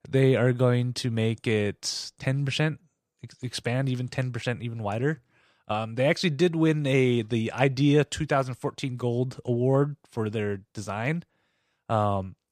they are going to make it 10% expand even 10% even wider um, they actually did win a the idea 2014 gold award for their design um,